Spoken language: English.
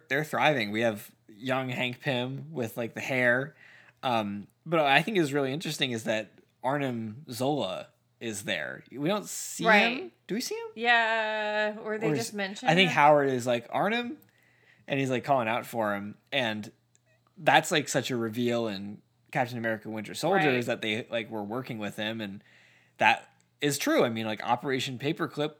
they're thriving. We have young Hank Pym with like the hair. Um, But I think is really interesting is that Arnim Zola is there. We don't see right. him. Do we see him? Yeah, or they or just him. I think him. Howard is like Arnim, and he's like calling out for him, and that's like such a reveal in Captain America: Winter Soldier right. is that they like were working with him, and that is true. I mean, like Operation Paperclip